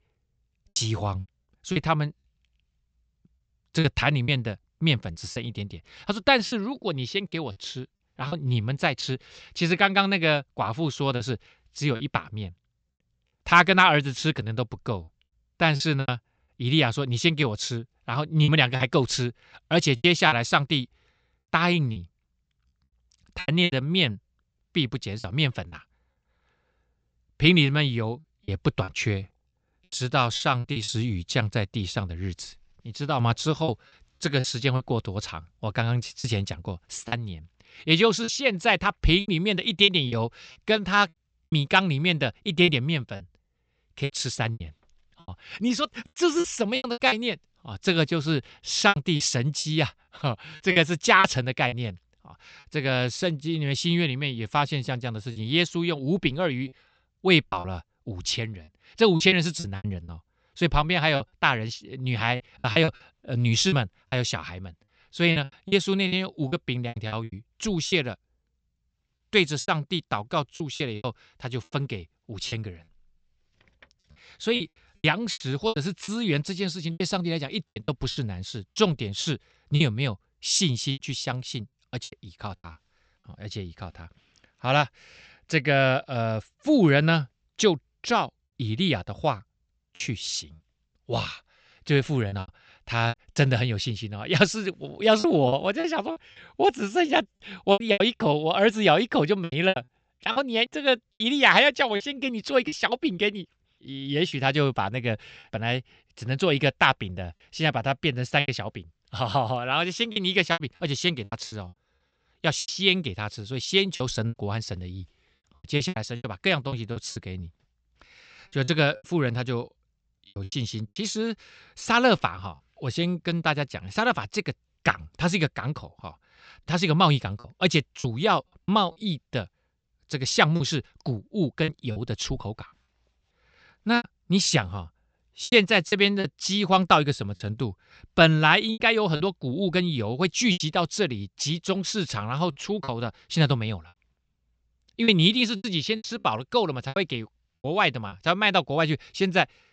、饥荒，所以他们这个坛里面的面粉只剩一点点。他说：“但是如果你先给我吃，然后你们再吃，其实刚刚那个寡妇说的是只有一把面，他跟他儿子吃可能都不够。但是呢，以利亚说你先给我吃，然后你们两个还够吃，而且接下来上帝答应你坛内的面必不减少面粉呐、啊。”瓶里面油也不短缺，直到上帝使雨降在地上的日子，你知道吗？之后这个时间会过多长？我刚刚之前讲过三年，也就是现在他瓶里面的一点点油，跟他米缸里面的一点点面粉，可以吃三年。哦，你说这是什么样的概念啊、哦？这个就是上帝神机啊，这个是加成的概念啊、哦。这个圣经里面新约里面也发现像这样的事情，耶稣用五饼二鱼。喂饱了五千人，这五千人是指男人哦，所以旁边还有大人、女孩，呃，还有呃女士们，还有小孩们。所以呢，耶稣那天有五个饼、两条鱼，祝谢了，对着上帝祷告祝谢了以后，他就分给五千个人。所以粮食或者是资源这件事情，对上帝来讲，一点都不是难事。重点是你有没有信心去相信，而且依靠他，哦、而且依靠他。好了。这个呃富人呢，就照以利亚的话去行。哇，这位富人呢、哦，他真的很有信心哦。要是我要是我，我在想说，我只剩下我咬一口，我儿子咬一口就没了。然后你这个以利亚还要叫我先给你做一个小饼给你，也许他就把那个本来只能做一个大饼的，现在把它变成三个小饼、哦，然后就先给你一个小饼，而且先给他吃哦，要先给他吃，所以先求神的国和神的义。接下来神就把各样东西都赐给你，就这个富人他就有信心。其实沙勒法哈，我先跟大家讲，沙勒法这个港它是一个港口哈，它是一个贸易港口，而且主要贸易的这个项目是谷物跟油的出口港。那你想哈，现在这边的饥荒到一个什么程度？本来应该有很多谷物跟油会聚集到这里集中市场，然后出口的，现在都没有了。因为你一定是自己先吃饱了够了嘛，才会给国外的嘛，才会卖到国外去。现在